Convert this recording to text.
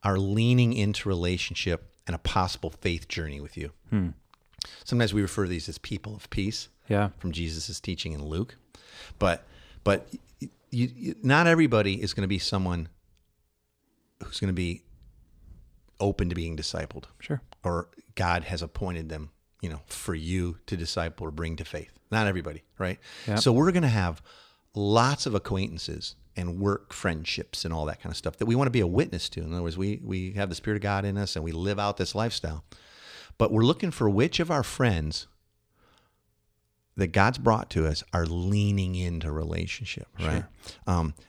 are leaning into relationship and a possible faith journey with you. Hmm. Sometimes we refer to these as people of peace. Yeah, from Jesus' teaching in Luke, but but you, you, not everybody is going to be someone. Who's going to be open to being discipled? Sure. Or God has appointed them, you know, for you to disciple or bring to faith. Not everybody, right? Yep. So we're going to have lots of acquaintances and work friendships and all that kind of stuff that we want to be a witness to. In other words, we we have the spirit of God in us and we live out this lifestyle. But we're looking for which of our friends that God's brought to us are leaning into relationship, right? Sure. Um,